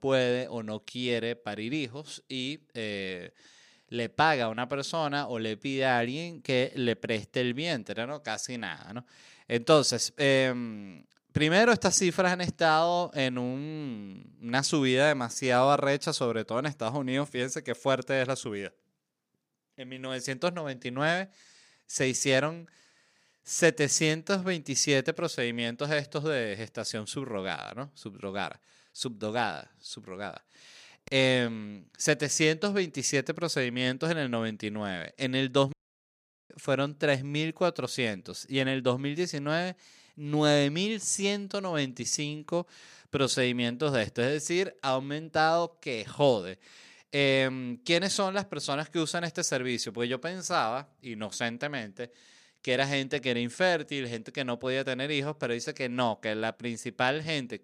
o no quiere parir hijos y eh, le paga a una persona o le pide a alguien que le preste el vientre, ¿no? Casi nada, ¿no? Entonces, eh, primero estas cifras han estado en un, una subida demasiado arrecha, sobre todo en Estados Unidos. Fíjense qué fuerte es la subida. En 1999 se hicieron... 727 procedimientos de estos de gestación subrogada, ¿no? Subrogada, subdogada, subrogada. Eh, 727 procedimientos en el 99. En el 2013 fueron 3.400. Y en el 2019, 9.195 procedimientos de esto. Es decir, ha aumentado que jode. Eh, ¿Quiénes son las personas que usan este servicio? Porque yo pensaba, inocentemente que era gente que era infértil, gente que no podía tener hijos, pero dice que no, que la principal gente